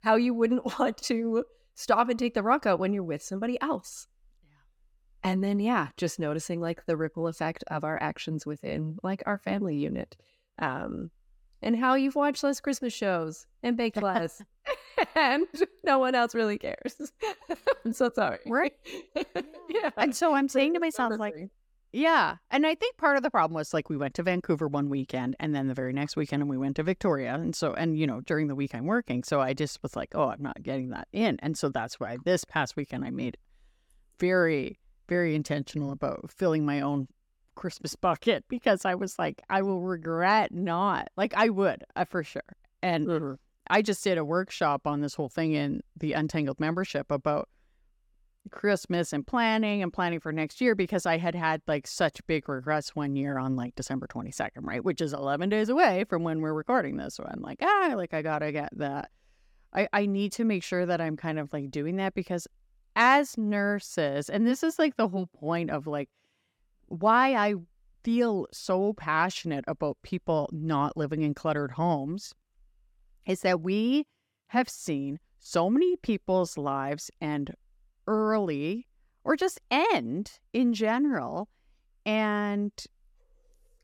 how you wouldn't want to stop and take the rock out when you're with somebody else. Yeah. And then, yeah, just noticing like the ripple effect of our actions within like our family unit um, and how you've watched less Christmas shows and baked less. And no one else really cares. I'm so sorry. Right. Yeah. yeah. And so I'm saying to myself, like, yeah. And I think part of the problem was like, we went to Vancouver one weekend and then the very next weekend and we went to Victoria. And so, and you know, during the week I'm working. So I just was like, oh, I'm not getting that in. And so that's why this past weekend I made very, very intentional about filling my own Christmas bucket because I was like, I will regret not. Like, I would uh, for sure. And, mm-hmm. I just did a workshop on this whole thing in the Untangled Membership about Christmas and planning and planning for next year because I had had, like, such big regrets one year on, like, December 22nd, right, which is 11 days away from when we're recording this. So I'm like, ah, like, I got to get that. I-, I need to make sure that I'm kind of, like, doing that because as nurses, and this is, like, the whole point of, like, why I feel so passionate about people not living in cluttered homes is that we have seen so many people's lives end early or just end in general. And